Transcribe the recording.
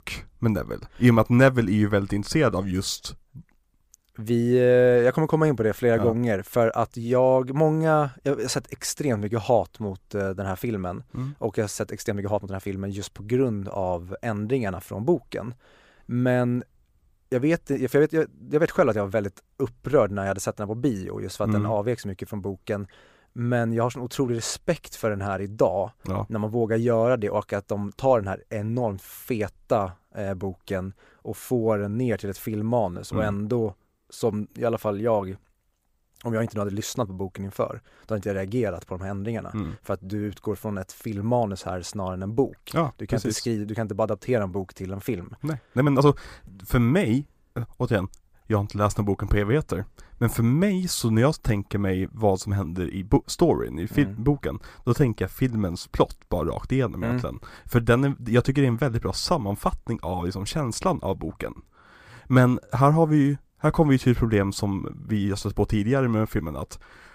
med Neville. I och med att Neville är ju väldigt intresserad av just vi, jag kommer komma in på det flera ja. gånger för att jag, många, jag har sett extremt mycket hat mot den här filmen mm. och jag har sett extremt mycket hat mot den här filmen just på grund av ändringarna från boken. Men jag vet, jag vet, jag, jag vet själv att jag var väldigt upprörd när jag hade sett den här på bio just för att mm. den avvek så mycket från boken. Men jag har sån otrolig respekt för den här idag, ja. när man vågar göra det och att de tar den här enormt feta boken och får den ner till ett filmmanus mm. och ändå, som i alla fall jag, om jag inte hade lyssnat på boken inför, då hade jag inte reagerat på de här ändringarna mm. för att du utgår från ett filmmanus här snarare än en bok. Ja, du, kan inte skriva, du kan inte bara adaptera en bok till en film. Nej, Nej men alltså för mig, återigen, jag har inte läst den boken på evigheter men för mig, så när jag tänker mig vad som händer i bo- storyn, i fil- mm. boken Då tänker jag filmens plott bara rakt igenom mm. egentligen För den är, jag tycker det är en väldigt bra sammanfattning av liksom, känslan av boken Men här har vi ju, här kommer vi till ett problem som vi har stött på tidigare med filmen Att